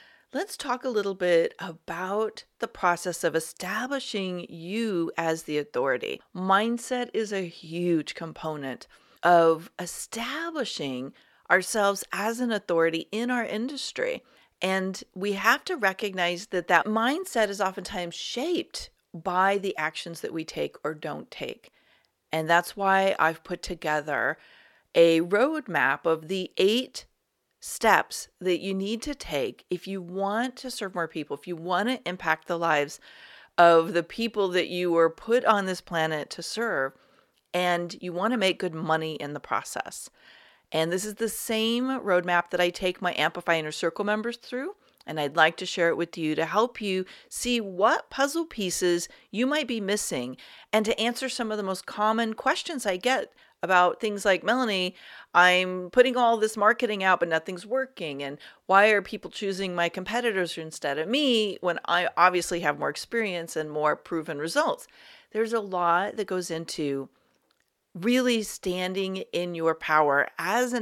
let's talk a little bit about the process of establishing you as the authority. Mindset is a huge component of establishing ourselves as an authority in our industry. And we have to recognize that that mindset is oftentimes shaped by the actions that we take or don't take. And that's why I've put together a roadmap of the eight. Steps that you need to take if you want to serve more people, if you want to impact the lives of the people that you were put on this planet to serve, and you want to make good money in the process. And this is the same roadmap that I take my Amplify Inner Circle members through, and I'd like to share it with you to help you see what puzzle pieces you might be missing and to answer some of the most common questions I get about things like Melanie I'm putting all this marketing out but nothing's working and why are people choosing my competitors instead of me when I obviously have more experience and more proven results there's a lot that goes into really standing in your power as